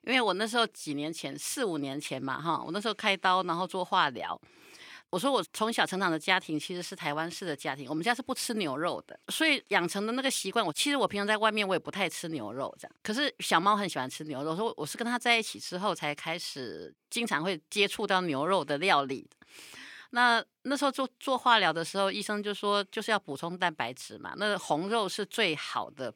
哦，因为我那时候几年前，四五年前嘛，哈，我那时候开刀，然后做化疗。我说我从小成长的家庭其实是台湾式的家庭，我们家是不吃牛肉的，所以养成的那个习惯。我其实我平常在外面我也不太吃牛肉这样，可是小猫很喜欢吃牛肉。我说我是跟他在一起之后才开始经常会接触到牛肉的料理的。那那时候做做化疗的时候，医生就说就是要补充蛋白质嘛，那红肉是最好的